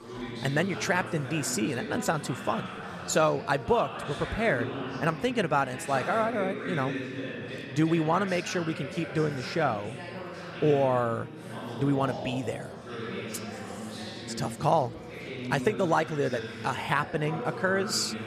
and then you're trapped in DC and that doesn't sound too fun. So I booked, we're prepared, and I'm thinking about it, and it's like, all right, all right, you know, do we wanna make sure we can keep doing the show or do we wanna be there? It's a tough call. I think the likelihood that a happening occurs